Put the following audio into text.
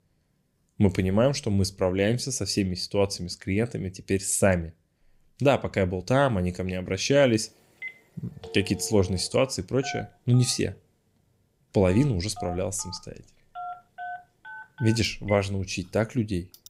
Мы понимаем, что мы справляемся со всеми ситуациями с клиентами теперь сами. Да, пока я был там, они ко мне обращались, какие-то сложные ситуации и прочее, но не все. Половина уже справлялась самостоятельно. Видишь, важно учить так людей,